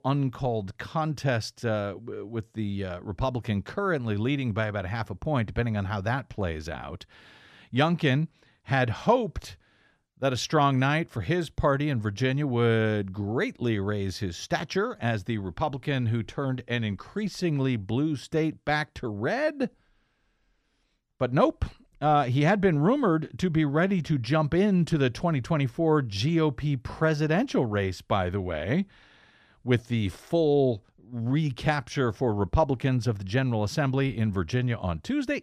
uncalled contest uh, with the uh, republican currently leading by about a half a point, depending on how that plays out. youngkin had hoped that a strong night for his party in virginia would greatly raise his stature as the republican who turned an increasingly blue state back to red. But nope. Uh, he had been rumored to be ready to jump into the 2024 GOP presidential race, by the way, with the full recapture for Republicans of the General Assembly in Virginia on Tuesday.